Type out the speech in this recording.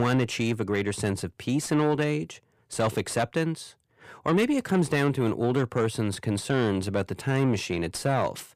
one achieve a greater sense of peace in old age? Self acceptance? Or maybe it comes down to an older person's concerns about the time machine itself.